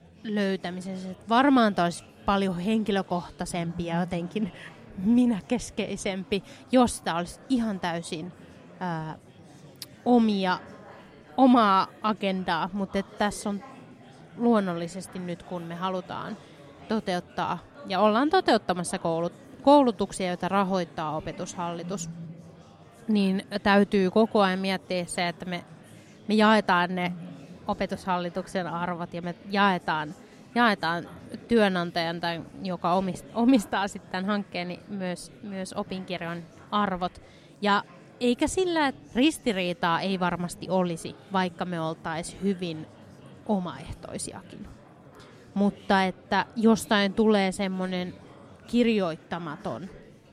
löytämisessä. Varmaan tämä olisi paljon henkilökohtaisempi ja jotenkin minä keskeisempi, jos tämä olisi ihan täysin ö, omia omaa agendaa. Mutta tässä on luonnollisesti nyt, kun me halutaan toteuttaa ja ollaan toteuttamassa koulut koulutuksia, joita rahoittaa opetushallitus, niin täytyy koko ajan miettiä se, että me, me jaetaan ne opetushallituksen arvot ja me jaetaan, jaetaan työnantajan, tai joka omistaa sitten tämän hankkeen, niin myös, myös opinkirjan arvot. Ja Eikä sillä, että ristiriitaa ei varmasti olisi, vaikka me oltaisiin hyvin omaehtoisiakin. Mutta että jostain tulee semmoinen kirjoittamaton